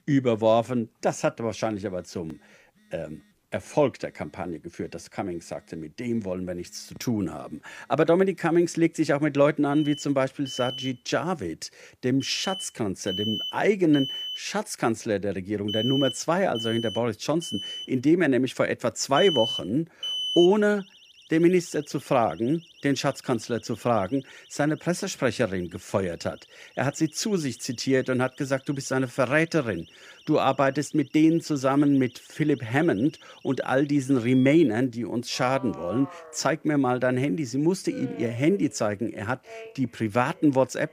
überworfen. Das hat wahrscheinlich aber zum... Ähm, Erfolg der Kampagne geführt, dass Cummings sagte, mit dem wollen wir nichts zu tun haben. Aber Dominic Cummings legt sich auch mit Leuten an, wie zum Beispiel Sajid Javid, dem Schatzkanzler, dem eigenen Schatzkanzler der Regierung, der Nummer zwei, also hinter Boris Johnson, indem er nämlich vor etwa zwei Wochen, ohne den Minister zu fragen, den Schatzkanzler zu fragen, seine Pressesprecherin gefeuert hat. Er hat sie zu sich zitiert und hat gesagt, du bist eine Verräterin. Du arbeitest mit denen zusammen, mit Philipp Hammond und all diesen Remainern, die uns schaden wollen. Zeig mir mal dein Handy. Sie musste ihm ihr Handy zeigen. Er hat die privaten